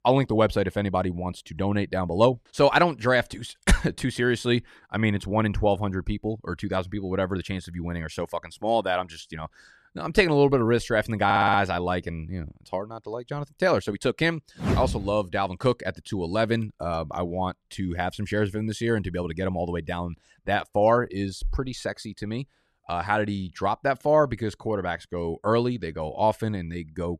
link the website if anybody wants to donate down below. So I don't draft too too seriously. I mean, it's one in twelve hundred people or two thousand people, whatever. The chances of you winning are so fucking small that I'm just you know. No, I'm taking a little bit of risk drafting the guys I like, and you know it's hard not to like Jonathan Taylor. So we took him. I also love Dalvin Cook at the two eleven. Uh, I want to have some shares of him this year, and to be able to get him all the way down that far is pretty sexy to me. Uh, how did he drop that far? Because quarterbacks go early, they go often, and they go